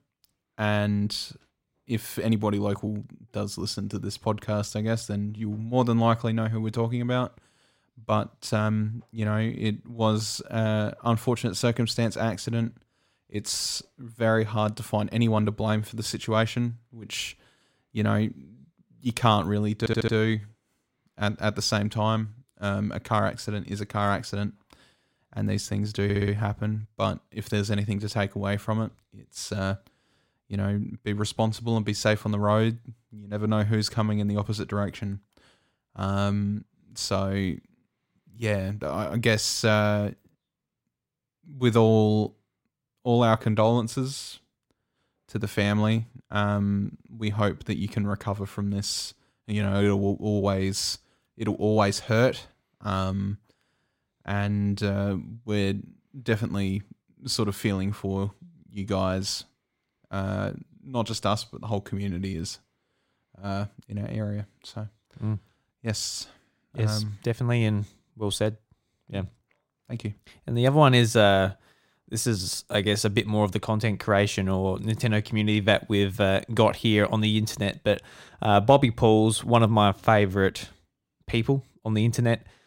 And if anybody local does listen to this podcast, I guess then you'll more than likely know who we're talking about. But, um, you know, it was an unfortunate circumstance accident. It's very hard to find anyone to blame for the situation, which, you know, you can't really do and at the same time. Um, a car accident is a car accident, and these things do happen. But if there's anything to take away from it, it's, uh, you know, be responsible and be safe on the road. You never know who's coming in the opposite direction. Um, so, yeah, I guess uh, with all, all our condolences to the family, um, we hope that you can recover from this. You know, it'll always it'll always hurt, um, and uh, we're definitely sort of feeling for you guys. Uh, not just us, but the whole community is uh, in our area. So, mm. yes, yes, um, definitely, in well said, yeah. Thank you. And the other one is, uh, this is, I guess, a bit more of the content creation or Nintendo community that we've uh, got here on the internet. But uh, Bobby Paul's one of my favorite people on the internet.